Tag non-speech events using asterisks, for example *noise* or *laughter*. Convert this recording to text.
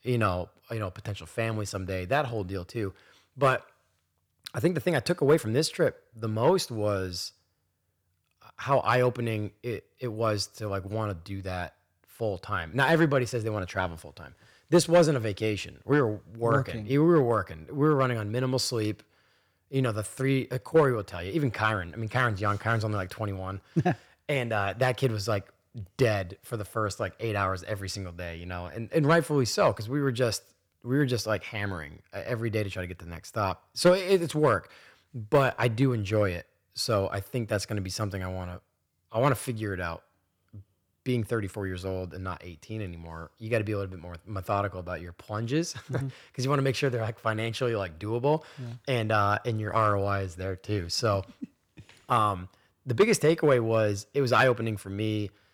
You know, you know, a potential family someday. That whole deal too. But I think the thing I took away from this trip the most was how eye opening it it was to like want to do that. Full time. Now everybody says they want to travel full time. This wasn't a vacation. We were working. working. We were working. We were running on minimal sleep. You know, the three. Uh, Corey will tell you. Even Kyron. I mean, Kyron's young. Kyron's only like 21, *laughs* and uh, that kid was like dead for the first like eight hours every single day. You know, and and rightfully so because we were just we were just like hammering every day to try to get the next stop. So it, it's work, but I do enjoy it. So I think that's going to be something I want to I want to figure it out being 34 years old and not 18 anymore you gotta be a little bit more methodical about your plunges because mm-hmm. *laughs* you want to make sure they're like financially like doable yeah. and uh, and your roi is there too so *laughs* um the biggest takeaway was it was eye opening for me